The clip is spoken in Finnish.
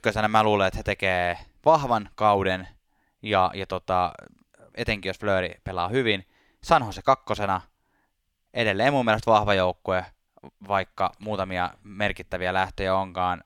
Mä luulen, että he tekee vahvan kauden. Ja, ja tota, etenkin, jos Flööri pelaa hyvin. Sanho se kakkosena. Edelleen mun mielestä vahva joukkue. Vaikka muutamia merkittäviä lähtöjä onkaan.